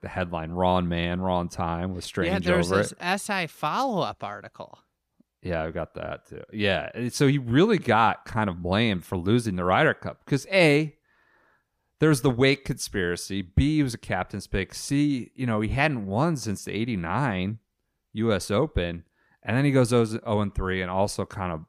the headline: wrong man, wrong time with strange. Yeah, there this it. SI follow-up article. Yeah, I got that too. Yeah, and so he really got kind of blamed for losing the Ryder Cup cuz A, there's the wake conspiracy, B, he was a captain's pick, C, you know, he hadn't won since the 89 US Open, and then he goes 0 and 3 and also kind of